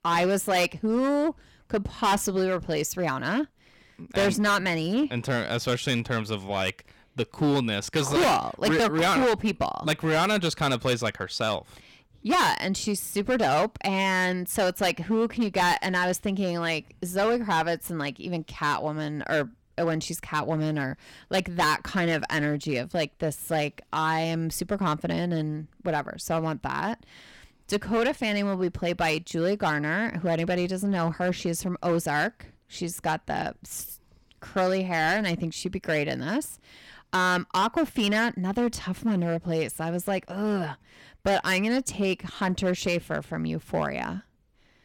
I was like who could possibly replace Rihanna? There's and not many, in terms, especially in terms of like the coolness, because cool. like like R- they're Rihanna, cool people. Like Rihanna just kind of plays like herself. Yeah, and she's super dope, and so it's like who can you get? And I was thinking like Zoe Kravitz and like even Catwoman or. Are- when she's Catwoman or like that kind of energy of like this, like I am super confident and whatever. So I want that. Dakota Fanning will be played by Julia Garner, who anybody doesn't know her, she is from Ozark. She's got the curly hair, and I think she'd be great in this. um Aquafina, another tough one to replace. I was like, Ugh. but I'm gonna take Hunter Schafer from Euphoria.